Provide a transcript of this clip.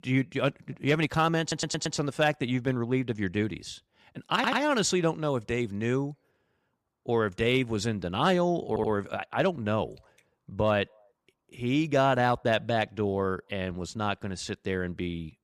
Do you, do you have any comments on the fact that you've been relieved of your duties? And I honestly don't know if Dave knew or if Dave was in denial or if, I don't know, but, he got out that back door and was not going to sit there and be